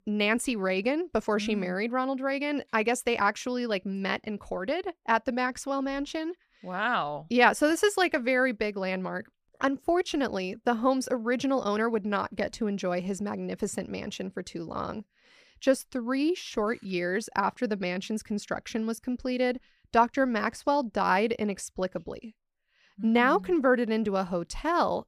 nancy reagan before she mm-hmm. married ronald reagan i guess they actually like met and courted at the maxwell mansion Wow. Yeah, so this is like a very big landmark. Unfortunately, the home's original owner would not get to enjoy his magnificent mansion for too long. Just three short years after the mansion's construction was completed, Dr. Maxwell died inexplicably. Mm-hmm. Now converted into a hotel,